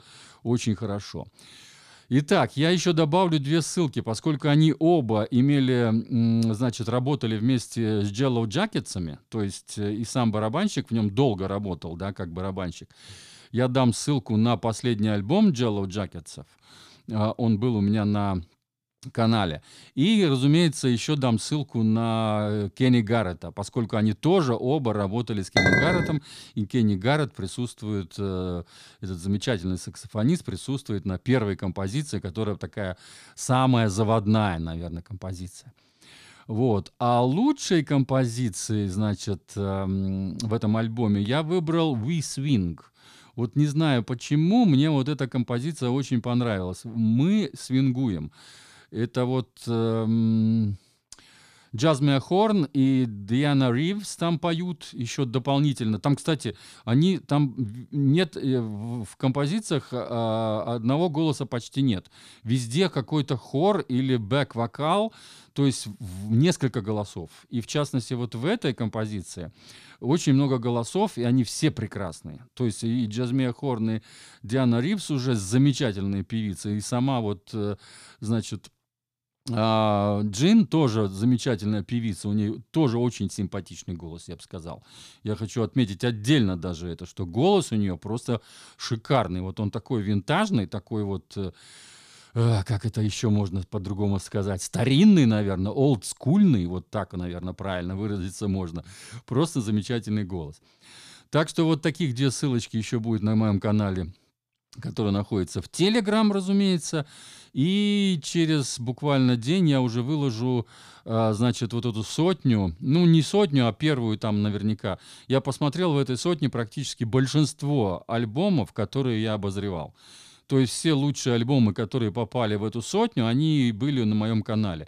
очень хорошо. Итак, я еще добавлю две ссылки, поскольку они оба имели, значит, работали вместе с Джеллоу Джакетсами, то есть и сам барабанщик в нем долго работал, да, как барабанщик. Я дам ссылку на последний альбом Джеллоу Джакетсов. Он был у меня на канале. И, разумеется, еще дам ссылку на Кенни Гаррета, поскольку они тоже оба работали с Кенни Гарретом, и Кенни Гаррет присутствует, э, этот замечательный саксофонист присутствует на первой композиции, которая такая самая заводная, наверное, композиция. Вот. А лучшей композиции, значит, э, в этом альбоме я выбрал «We Swing». Вот не знаю почему, мне вот эта композиция очень понравилась. «Мы свингуем». Это вот э, Джазмия Хорн и Диана Ривс там поют еще дополнительно. Там, кстати, они там нет в композициях одного голоса почти нет. Везде какой-то хор или бэк вокал, то есть несколько голосов. И в частности вот в этой композиции очень много голосов и они все прекрасные. То есть и Джазмия Хорн и Диана Ривс уже замечательные певицы и сама вот значит. А, Джин тоже замечательная певица, у нее тоже очень симпатичный голос, я бы сказал. Я хочу отметить отдельно даже это, что голос у нее просто шикарный. Вот он такой винтажный, такой вот, э, как это еще можно по-другому сказать, старинный, наверное, олдскульный, вот так, наверное, правильно выразиться можно. Просто замечательный голос. Так что вот таких две ссылочки еще будет на моем канале которая находится в Телеграм, разумеется, и через буквально день я уже выложу, а, значит, вот эту сотню, ну, не сотню, а первую там наверняка, я посмотрел в этой сотне практически большинство альбомов, которые я обозревал. То есть все лучшие альбомы, которые попали в эту сотню, они были на моем канале.